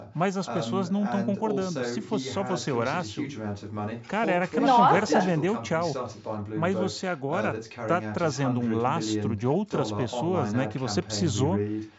mas as pessoas não estão concordando. Se fosse só você, Horácio, cara, era aquela Nossa. conversa vendeu, tchau. Mas você agora está trazendo um lastro de outras pessoas, né, que você precisou